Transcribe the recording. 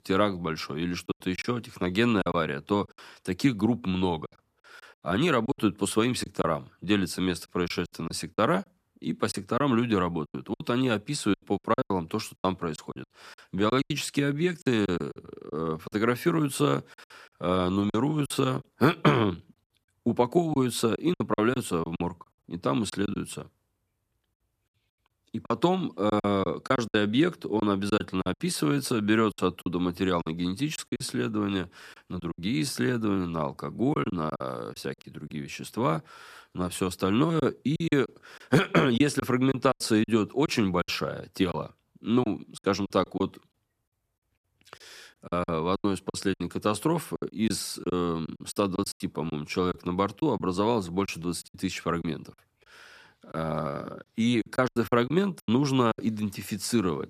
теракт большой, или что-то еще, техногенная авария, то таких групп много. Они работают по своим секторам. Делится место происшествия на сектора, и по секторам люди работают. Вот они описывают по правилам то, что там происходит. Биологические объекты фотографируются, нумеруются, упаковываются и направляются в морг. И там исследуются. И потом каждый объект, он обязательно описывается, берется оттуда материал на генетическое исследование, на другие исследования, на алкоголь, на всякие другие вещества, на все остальное. И если фрагментация идет очень большая, тело, ну, скажем так, вот в одной из последних катастроф из 120, по-моему, человек на борту образовалось больше 20 тысяч фрагментов. И каждый фрагмент нужно